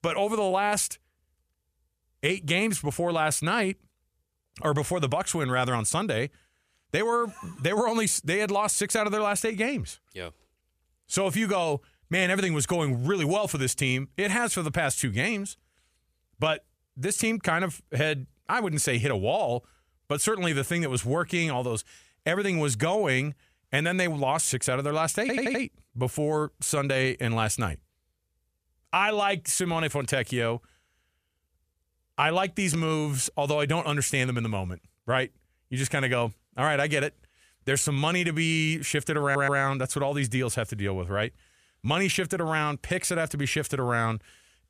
But over the last eight games before last night or before the Bucks win, rather, on Sunday, they were, they were only, they had lost six out of their last eight games. Yeah. So if you go, man, everything was going really well for this team, it has for the past two games, but, this team kind of had, I wouldn't say hit a wall, but certainly the thing that was working, all those, everything was going. And then they lost six out of their last eight before Sunday and last night. I like Simone Fontecchio. I like these moves, although I don't understand them in the moment, right? You just kind of go, all right, I get it. There's some money to be shifted around. That's what all these deals have to deal with, right? Money shifted around, picks that have to be shifted around.